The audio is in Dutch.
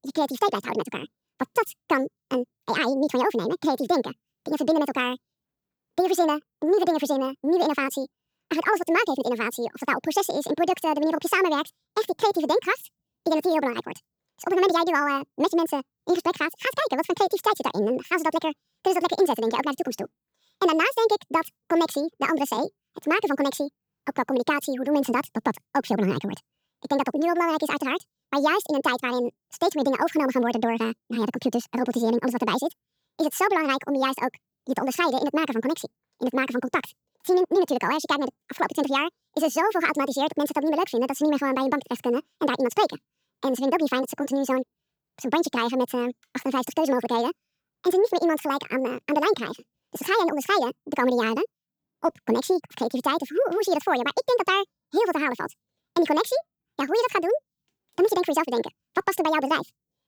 je creativiteit blijft houden met elkaar. Want dat kan een AI niet van je overnemen, creatief denken, dingen verbinden met elkaar, dingen verzinnen, nieuwe dingen verzinnen, nieuwe innovatie. Eigenlijk alles wat te maken heeft met innovatie of dat nou op processen is in producten, de manier waarop je samenwerkt, echt die creatieve denkkracht. Ik denk dat die heel belangrijk wordt. Dus op het moment dat jij nu al uh, Met je mensen in gesprek gaat. ga eens kijken wat voor creativiteit zit daarin. En gaan ze dat lekker. kunnen ze dat lekker inzetten, denk je, ook naar de toekomst toe. En daarnaast denk ik dat connectie, de andere C. het maken van connectie. ook wel communicatie, hoe doen mensen dat. dat dat ook veel belangrijker wordt. Ik denk dat dat nu al belangrijk is, uiteraard. maar juist in een tijd waarin. steeds meer dingen overgenomen gaan worden. door de computers, robotisering, alles wat erbij zit. Is het zo belangrijk om je juist ook je te onderscheiden in het maken van connectie. In het maken van contact. Dat zien we nu, nu natuurlijk al. Hè. Als je kijkt naar de afgelopen twintig jaar is er zoveel geautomatiseerd dat mensen het ook niet meer leuk vinden dat ze niet meer gewoon bij een bank terecht kunnen en daar iemand spreken. En ze vinden het ook niet fijn dat ze continu zo'n, zo'n bandje krijgen met uh, 58 keuzemogelijkheden. En ze niet meer iemand gelijk aan, uh, aan de lijn krijgen. Dus dan ga jij je, je onderscheiden. De komende jaren op connectie of creativiteit of hoe, hoe zie je dat voor je? Maar ik denk dat daar heel veel te halen valt. En die connectie, ja, hoe je dat gaat doen, dat moet je denk voor jezelf bedenken. Wat past er bij jouw bedrijf?